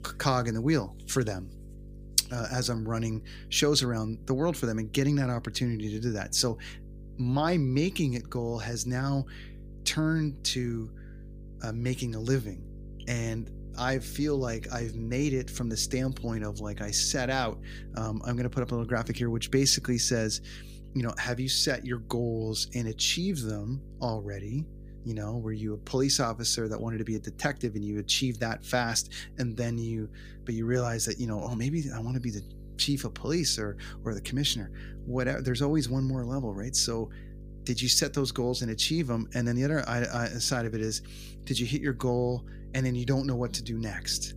cog in the wheel for them uh, as i'm running shows around the world for them and getting that opportunity to do that so my making it goal has now turned to uh, making a living and I feel like I've made it from the standpoint of like I set out. Um, I'm going to put up a little graphic here, which basically says, you know, have you set your goals and achieved them already? You know, were you a police officer that wanted to be a detective and you achieved that fast, and then you, but you realize that you know, oh, maybe I want to be the chief of police or or the commissioner. Whatever. There's always one more level, right? So, did you set those goals and achieve them? And then the other side of it is, did you hit your goal? And then you don't know what to do next.